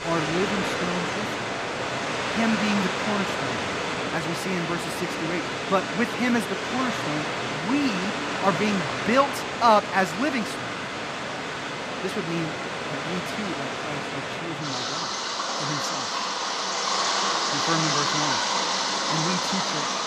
are living stones with him. Him being the cornerstone, as we see in verses six through eight. But with him as the cornerstone, we are being built up as living stones. This would mean that we too, like Christ, are chosen by God for himself. Confirmed in verse 9. And we too, church,